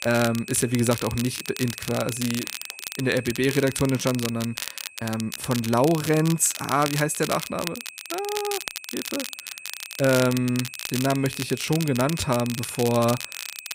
ist ja, wie gesagt, auch nicht in quasi in der RBB Redaktion entstanden, sondern ähm, von Laurenz. Ah, wie heißt der Nachname? Ah, Hilfe. Ähm, den Namen möchte ich jetzt schon genannt haben, bevor